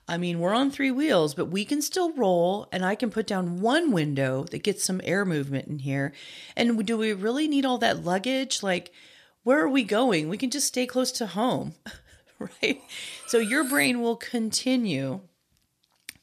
I mean, we're on three wheels, but we can still roll, and I can put down one window that gets some air movement in here. And do we really need all that luggage? Like, where are we going? We can just stay close to home, right? So your brain will continue.